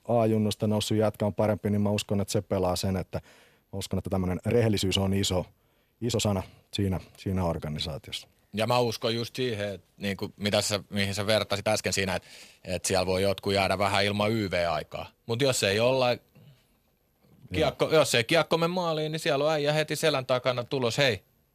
A-junnosta noussut jätkä on parempi, niin mä uskon, että se pelaa sen, että mä uskon, että tämmöinen rehellisyys on iso, iso sana siinä, siinä organisaatiossa. Ja mä uskon just siihen, että niin kuin, mitä sä, mihin sä vertaisit äsken siinä, että, että siellä voi jotkut jäädä vähän ilman YV-aikaa. Mutta jos ei olla... kiekko, jos ei kiakkomen maaliin, niin siellä on äijä heti selän takana tulossa. Hei,